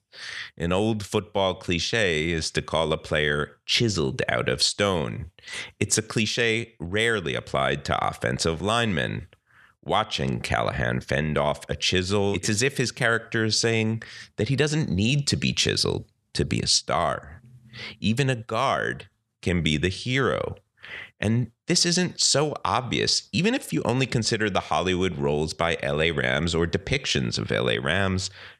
An old football cliche is to call a player chiseled out of stone. It's a cliche rarely applied to offensive linemen. Watching Callahan fend off a chisel, it's as if his character is saying that he doesn't need to be chiseled to be a star. Even a guard can be the hero. And this isn't so obvious, even if you only consider the Hollywood roles by LA Rams or depictions of LA Rams.